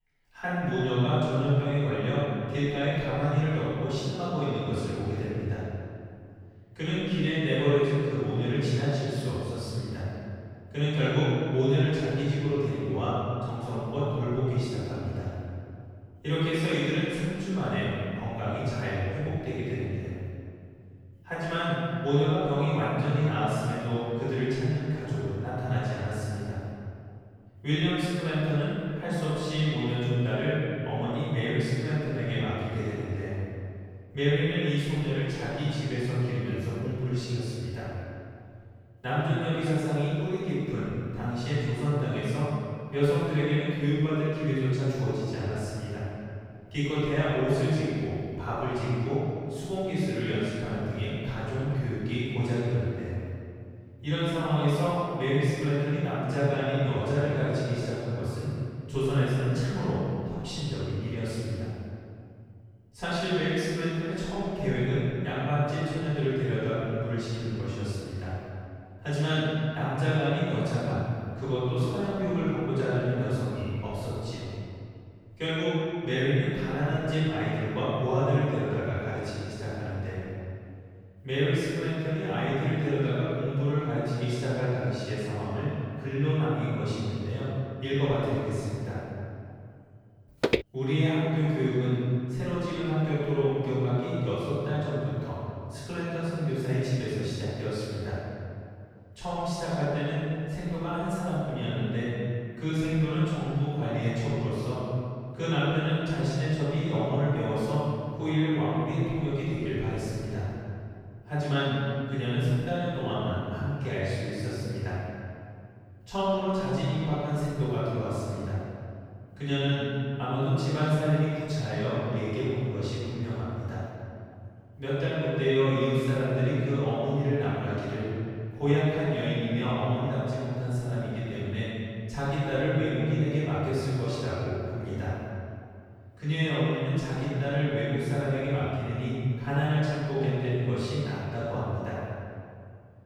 모녀가 전염병에 걸려 길가에 가만히를 덮고 신음하고 있는 것을 보게 됩니다. 그는 길에 내버려진 그 모녀를 지나칠 수 없었습니다. 그는 결국 모녀를 자기 집으로 데리고 와 정성껏 돌보기 시작합니다. 이렇게 해서 이들은 3주 만에 건강이 잘 회복되게 되는데요. 하지만 모녀가 병이 완전히 나았음에도 그들을 찾는 가족은 나타나지 않았습니다. 윌리엄 스클랜턴은 할수 없이 모녀 중 딸을 어머니 메리 스클랜턴에게 맡기게 되는데요. 메리는 이 소녀를 자기 집에서 기르면서 공부를 시켰습니다. 남존여비 사상이 뿌리 깊은 당시의 조선 땅에서 여성들에게는 교육받을 기회조차 주어지지 않았습니다. 기껏해야 옷을 짓고 밥을 짓고 수공 기술을 연습하는 등의 가정 교육이 고작이었는데요. 이런 상황에서 메리 스클랜턴이 남자가 아닌 여자를 가르치기 시작한 것은 조선에서는 참으로 혁신적인 일이었습니다. 사실 메리 스클랜턴의 처음 계획은 양반집 처녀들을 데려다 공부를 시키는 것이었습니다. 하지만, 남자가 아닌 여자가, 그것도 서양 교육을 받고 자르는 여성이 없었지요. 결국, 메리는 가난한 집 아이들과 고아들을 데려다가 가르치기 시작하는데요. 메리 스클랜턴이 아이들을 데려다가 공부를 가르치기 시작할 당시의 상황을 글로 남긴 것이 있는데요. 읽어봐 드리겠습니다. 우리의 학교 교육은 새로 지은 학교토로 옮겨가기 6달 전부터 스클랜턴 선교사의 집에서 시작되었습니다. 처음 시작할 때는 생도가 한 사람뿐이었는데 그 생도는 정부 관리의 첩으로서 그 남편은 자신의 첩이 영어를 배워서 후일 왕비의 통역이 되길 바랬습니다. 하지만 그녀는 석 달여 동안만 함께할 수 있었습니다. 처음으로 자진 입학한 생도가 들어왔습니다. 그녀는 아마도 집안 살림이 구차하여 우리에게 온 것이 분명합니다. 몇달못 되어 이웃 사람들이 그 어머니를 나무라기를 고약한 여인이며 어머니답지 못한 사람이기 때문에 자기 딸을 외국인에게 맡겼을 것이라고 합니다. 그녀의 어머니는 자기 딸을 외국 사람에게 맡기느니 가난을 참고 견디는 것이 낫다고 합니다.